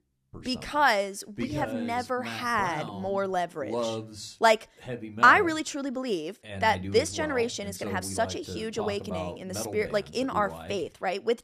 because we have never had more leverage like i really truly believe that this generation is going to have such a huge awakening in the spirit like in our faith right with